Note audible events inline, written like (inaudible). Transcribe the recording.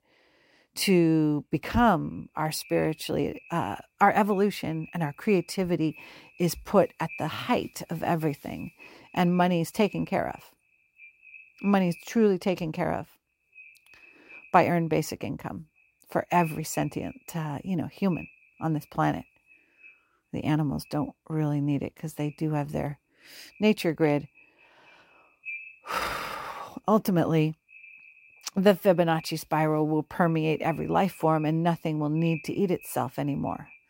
to become our spiritually, uh, our evolution and our creativity is put at the height of everything, and money is taken care of. Money is truly taken care of by earned basic income for every sentient, uh, you know, human on this planet. The animals don't really need it because they do have their nature grid. (sighs) Ultimately, the Fibonacci spiral will permeate every life form and nothing will need to eat itself anymore.